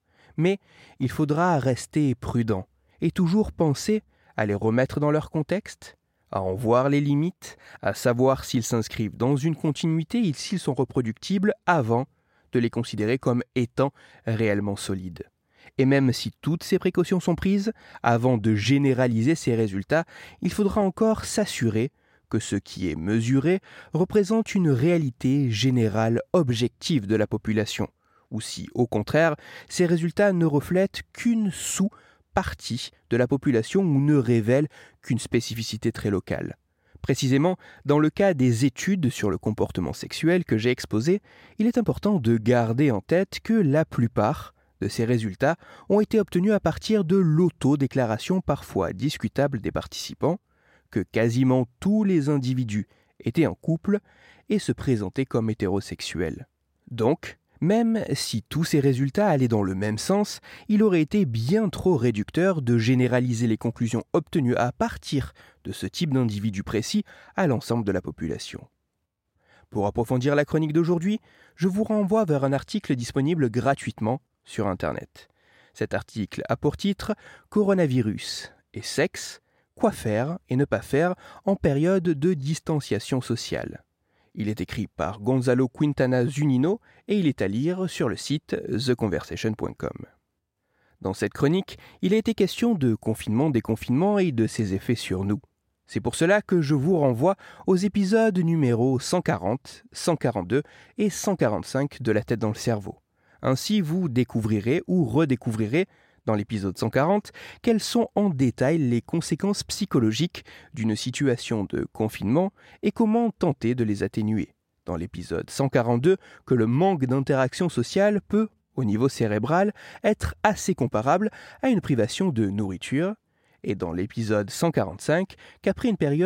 mais il faudra rester prudent et toujours penser à les remettre dans leur contexte, à en voir les limites, à savoir s'ils s'inscrivent dans une continuité et s'ils sont reproductibles avant de les considérer comme étant réellement solides. Et même si toutes ces précautions sont prises, avant de généraliser ces résultats, il faudra encore s'assurer que ce qui est mesuré représente une réalité générale objective de la population, ou si, au contraire, ces résultats ne reflètent qu'une sous-partie de la population ou ne révèlent qu'une spécificité très locale. Précisément, dans le cas des études sur le comportement sexuel que j'ai exposées, il est important de garder en tête que la plupart de ces résultats ont été obtenus à partir de l'auto déclaration parfois discutable des participants, que quasiment tous les individus étaient en couple et se présentaient comme hétérosexuels. Donc, même si tous ces résultats allaient dans le même sens, il aurait été bien trop réducteur de généraliser les conclusions obtenues à partir de ce type d'individu précis à l'ensemble de la population. Pour approfondir la chronique d'aujourd'hui, je vous renvoie vers un article disponible gratuitement sur Internet. Cet article a pour titre Coronavirus et sexe Quoi faire et ne pas faire en période de distanciation sociale. Il est écrit par Gonzalo Quintana Zunino et il est à lire sur le site theconversation.com. Dans cette chronique, il a été question de confinement, déconfinement et de ses effets sur nous. C'est pour cela que je vous renvoie aux épisodes numéros 140, 142 et 145 de La tête dans le cerveau. Ainsi, vous découvrirez ou redécouvrirez, dans l'épisode 140, quelles sont en détail les conséquences psychologiques d'une situation de confinement et comment tenter de les atténuer. Dans l'épisode 142, que le manque d'interaction sociale peut, au niveau cérébral, être assez comparable à une privation de nourriture. Et dans l'épisode 145, qu'après une